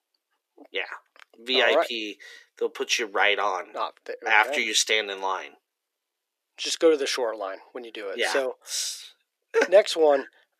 Yeah, VIP. All right they'll put you right on oh, th- after okay. you stand in line. Just go to the short line when you do it. Yeah. So next one,